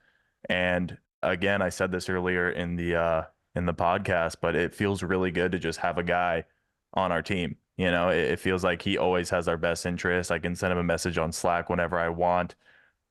And again, I said this earlier in the uh in the podcast, but it feels really good to just have a guy on our team. You know, it, it feels like he always has our best interests. I can send him a message on Slack whenever I want,